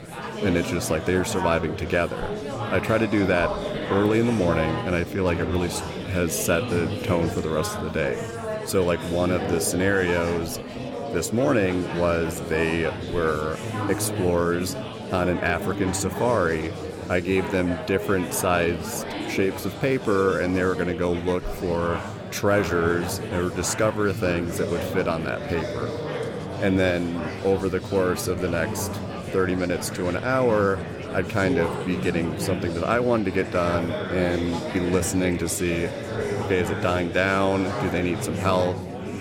and it's just like they're surviving together i try to do that early in the morning and i feel like it really has set the tone for the rest of the day so like one of the scenarios this morning was they were explorers on an african safari I gave them different sized shapes of paper, and they were going to go look for treasures or discover things that would fit on that paper. And then over the course of the next 30 minutes to an hour, I'd kind of be getting something that I wanted to get done and be listening to see, okay, is it dying down? Do they need some help?